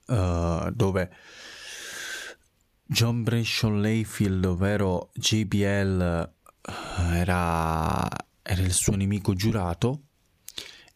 dove John Brennan-Layfield, ovvero JBL, uh, era, era il suo nemico giurato.